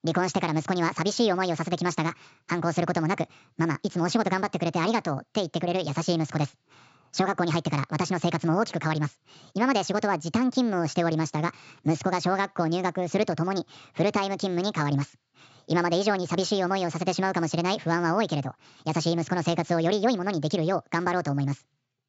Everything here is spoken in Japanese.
離婚してから息子には寂しい思いをさせてきましたが、反抗することもなく、ママ、いつもお仕事頑張ってくれてありがとうって言ってくれる優しい息子です。小学校に入ってから、私の生活も大きく変わります。今まで仕事は時短勤務をしておりましたが、息子が小学校入学するとともにフルタイム勤務に変わります。今まで以上に寂しい思いをさせてしまうかもしれない不安は多いけれど、優しい息子の生活をより良いものにできるよう頑張ろうと思います